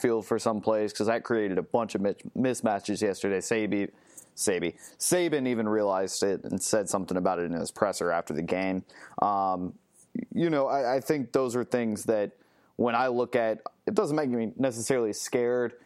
for some plays because I created a bunch of mis- mismatches yesterday. Sabi. Sabi Sabin even realized it and said something about it in his presser after the game. Um, you know, I, I think those are things that when I look at, it doesn't make me necessarily scared.